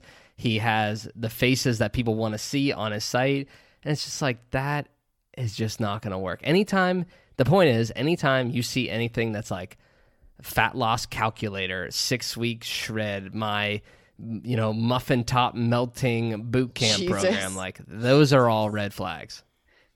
He has the faces that people want to see on his site. And it's just like that is just not going to work. Anytime the point is anytime you see anything that's like fat loss calculator, 6 week shred, my you know muffin top melting boot camp Jesus. program like those are all red flags.